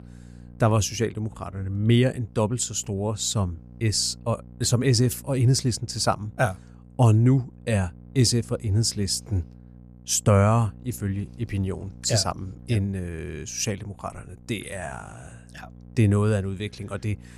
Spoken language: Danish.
der var Socialdemokraterne mere end dobbelt så store som, S og, som SF og Enhedslisten til sammen. Ja. Og nu er SF og Enhedslisten større, ifølge opinion, til sammen ja. ja. end øh, Socialdemokraterne. Det er, ja. det er noget af en udvikling, og det,